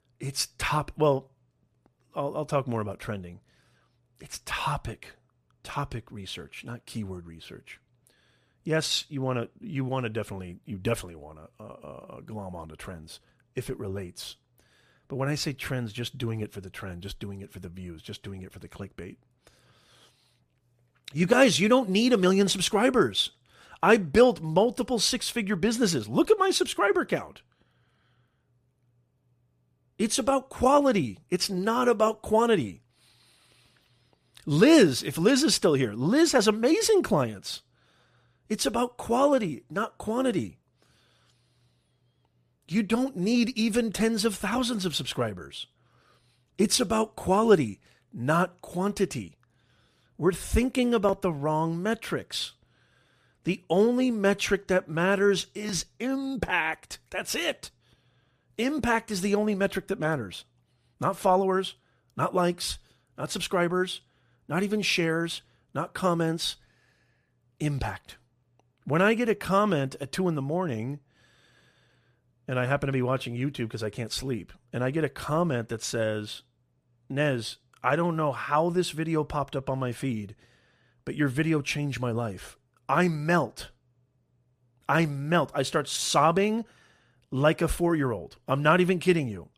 It's top. Well, I'll, I'll talk more about trending. It's topic, topic research, not keyword research. Yes, you want to, you want to definitely, you definitely want to uh, uh, glom onto trends. If it relates. But when I say trends, just doing it for the trend, just doing it for the views, just doing it for the clickbait. You guys, you don't need a million subscribers. I built multiple six figure businesses. Look at my subscriber count. It's about quality, it's not about quantity. Liz, if Liz is still here, Liz has amazing clients. It's about quality, not quantity. You don't need even tens of thousands of subscribers. It's about quality, not quantity. We're thinking about the wrong metrics. The only metric that matters is impact. That's it. Impact is the only metric that matters. Not followers, not likes, not subscribers, not even shares, not comments. Impact. When I get a comment at two in the morning, and I happen to be watching YouTube because I can't sleep. And I get a comment that says, Nez, I don't know how this video popped up on my feed, but your video changed my life. I melt. I melt. I start sobbing like a four year old. I'm not even kidding you.